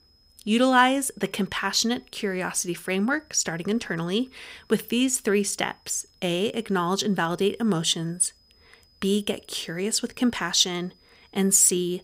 utilize the compassionate curiosity framework starting internally with these three steps A, acknowledge and validate emotions, B, get curious with compassion, and C,